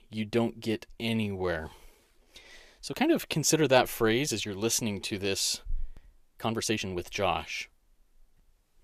You Don't Get Anywhere. So, kind of consider that phrase as you're listening to this conversation with Josh.